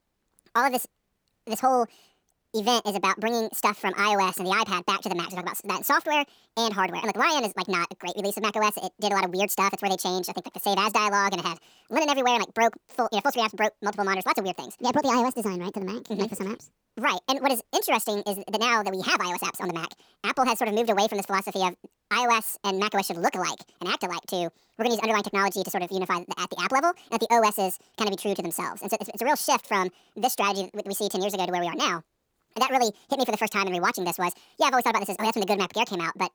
all of this, this whole event is about bringing stuff from ios and the ipad back to the macs so we talk about that in software and hardware and look lion is like not a great release of mac os it did a lot of weird stuff that's where they changed i think like the save as dialogue and it had linen everywhere and like broke full you know full screen apps broke multiple monitors lots of weird things yeah it brought the ios design right to the mac mm-hmm. like for some apps Right. And what is interesting is that now that we have iOS apps on the Mac, Apple has sort of moved away from this philosophy of iOS and Mac OS should look alike and act alike to – we're going to use underlying technology to sort of unify the, at the app level and let the OSs kind of be true to themselves. And so it's, it's a real shift from this strategy that we see 10 years ago to where we are now. And that really hit me for the first time in rewatching this was, yeah, I've always thought about this as, oh, that's when the good Mac Air came out. But